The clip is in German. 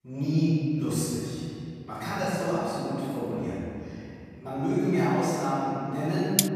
nie lustig. man kann das so absolut formulieren. man möge mir ausnahmen nennen